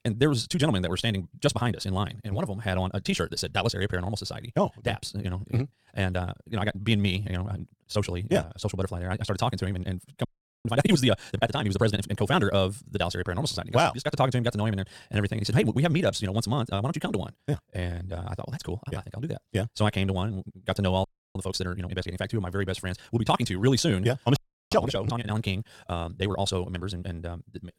and there was two gentlemen that were standing just behind us in line and mm-hmm. one of them had on a t-shirt that said dallas area paranormal society oh okay. daps you know mm-hmm. and uh, you know i got being me you know i socially yeah uh, a social butterfly there I, I started talking to him and and come to find out he was the uh the, at the time he was the president and, and co-founder of the Dallas area paranormal society got, wow just got to talking to him got to know him and there and everything and he said hey w- we have meetups you know once a month uh why don't you come to one yeah and uh I thought well that's cool I, yeah. I think I'll do that yeah, so I came to one and got to know all the folks that are you know investigating. In fact, two of my very best friends will be talking to really soon. Yeah, on the show, uh, on, on the show, mm-hmm. Tanya and Alan King. Um, They were also members, and and um,